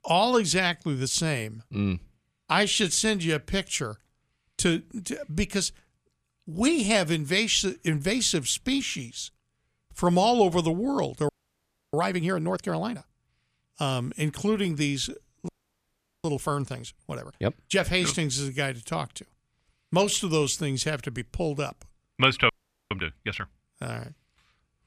all exactly the same. Mm. I should send you a picture, to, to because we have invasive invasive species from all over the world arriving here in North Carolina, um, including these little fern things, whatever. Yep. Jeff Hastings yep. is a guy to talk to. Most of those things have to be pulled up. Most of them do. Yes, sir. All right.